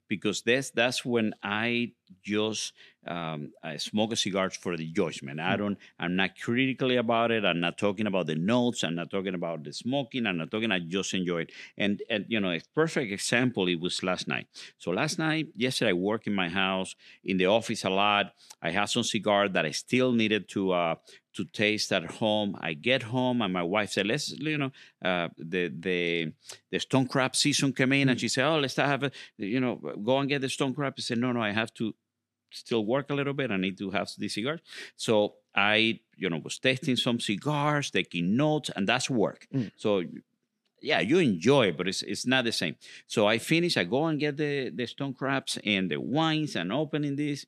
because that's that's when i just um, I smoke cigars for the judgment. I don't. I'm not critical about it. I'm not talking about the notes. I'm not talking about the smoking. I'm not talking. I just enjoy it. And, and you know, a perfect example. It was last night. So last night, yesterday, I work in my house, in the office a lot. I had some cigar that I still needed to uh, to taste at home. I get home and my wife said, "Let's," you know, uh, the the the stone crab season came in, mm-hmm. and she said, "Oh, let's have a, You know, go and get the stone crab. I said, "No, no, I have to." still work a little bit i need to have these cigars so i you know was testing some cigars taking notes and that's work mm. so yeah you enjoy it, but it's, it's not the same so i finish i go and get the the stone crabs and the wines and opening this